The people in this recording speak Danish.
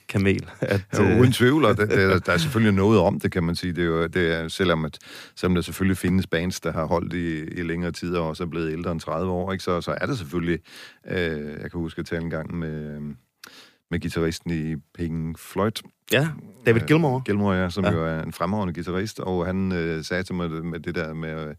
kamel. At, uh... ja, uden tvivl, og der, der, der er selvfølgelig noget om det, kan man sige. Det er, jo, det er selvom at selvom der selvfølgelig findes bands, der har holdt i, i længere tid, og også er blevet ældre end 30 år, ikke så. Så er der selvfølgelig. Øh, jeg kan huske at tale en gang med med guitaristen i Pink Floyd. Ja, David Gilmore. Gilmore, ja, som jo ja. er en fremragende guitarist. Og han øh, sagde til mig med det der med